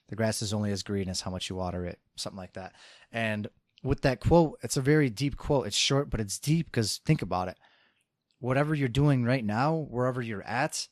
the grass is only as green as how much you water it something like that and with that quote it's a very deep quote it's short but it's deep cuz think about it whatever you're doing right now wherever you're at